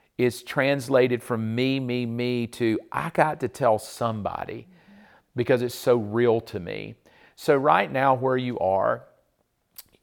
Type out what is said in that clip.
is translated from me me me to i got to tell somebody mm-hmm. because it's so real to me so right now where you are